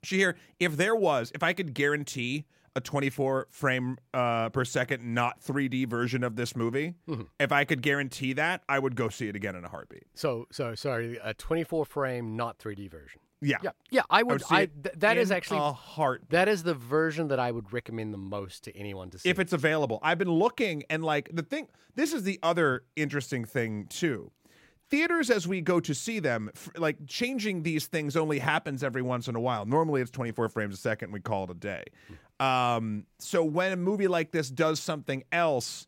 She here. If there was, if I could guarantee a twenty-four frame uh, per second, not three D version of this movie, mm-hmm. if I could guarantee that, I would go see it again in a heartbeat. So, so sorry, a twenty-four frame, not three D version. Yeah. yeah, yeah, I would. I would I, that in is actually a heart. That is the version that I would recommend the most to anyone to see if it's available. I've been looking, and like the thing. This is the other interesting thing too. Theaters, as we go to see them, like changing these things only happens every once in a while. Normally, it's twenty four frames a second. We call it a day. Mm-hmm. Um, so when a movie like this does something else,